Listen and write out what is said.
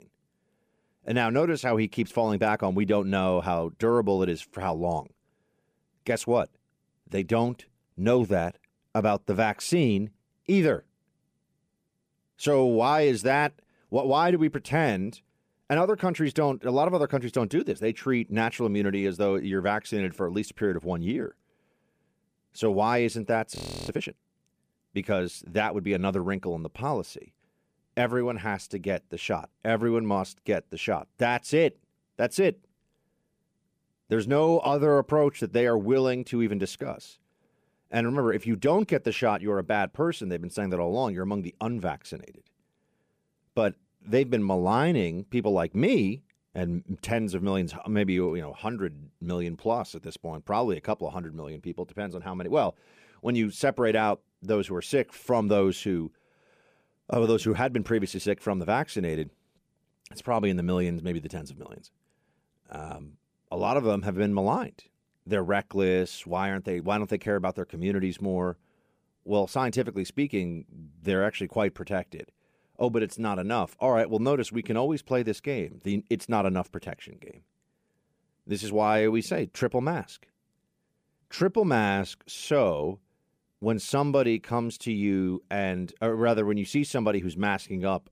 And now notice how he keeps falling back on, we don't know how durable it is for how long. Guess what? They don't know that about the vaccine either. So why is that what why do we pretend and other countries don't a lot of other countries don't do this. They treat natural immunity as though you're vaccinated for at least a period of one year. So why isn't that sufficient? Because that would be another wrinkle in the policy. Everyone has to get the shot. Everyone must get the shot. That's it. That's it. There's no other approach that they are willing to even discuss. And remember, if you don't get the shot, you're a bad person. They've been saying that all along. You're among the unvaccinated, but they've been maligning people like me and tens of millions, maybe you know, hundred million plus at this point. Probably a couple of hundred million people. Depends on how many. Well, when you separate out those who are sick from those who, oh, those who had been previously sick from the vaccinated, it's probably in the millions, maybe the tens of millions. Um, a lot of them have been maligned. They're reckless. Why aren't they? Why don't they care about their communities more? Well, scientifically speaking, they're actually quite protected. Oh, but it's not enough. All right. Well, notice we can always play this game the it's not enough protection game. This is why we say triple mask. Triple mask. So when somebody comes to you and, or rather, when you see somebody who's masking up